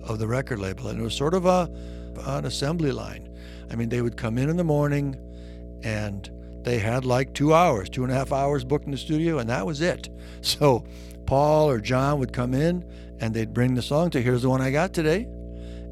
of the record label. And it was sort of a, an assembly line. I mean, they would come in in the morning and they had like two hours, two and a half hours booked in the studio. And that was it. So Paul or John would come in and they'd bring the song to, here's the one I got today.